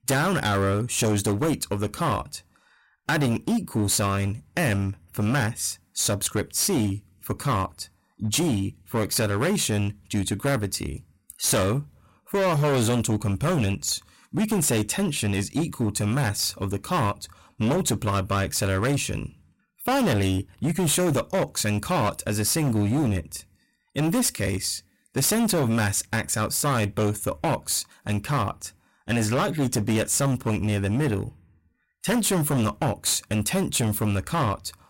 down arrow shows the weight of the cart, adding equal sign M for mass, subscript C for cart. G for acceleration due to gravity. So, for our horizontal components, we can say tension is equal to mass of the cart multiplied by acceleration. Finally, you can show the ox and cart as a single unit. In this case, the centre of mass acts outside both the ox and cart and is likely to be at some point near the middle. Tension from the ox and tension from the cart